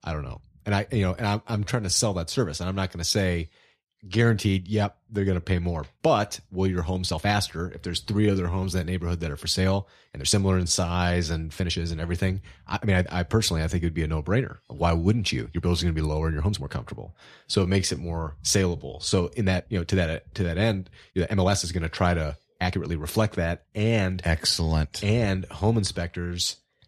I don't know. And I, you know, and I'm I'm trying to sell that service and I'm not going to say guaranteed. Yep. They're going to pay more, but will your home sell faster? If there's three other homes in that neighborhood that are for sale and they're similar in size and finishes and everything, I I mean, I I personally, I think it would be a no brainer. Why wouldn't you? Your bills are going to be lower and your home's more comfortable. So it makes it more saleable. So in that, you know, to that, to that end, the MLS is going to try to accurately reflect that and excellent and home inspectors.